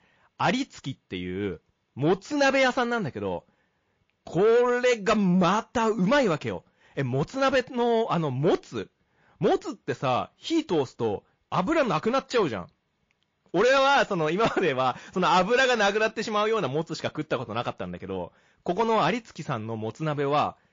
ありつきっていうもつ鍋屋さんなんだけどこれがまたうまいわけよえっモツ鍋のあのモツモツってさ火通すと油なくなっちゃうじゃん俺はその今まではその油がなくなってしまうようなモツしか食ったことなかったんだけどここの有月さんのモツ鍋は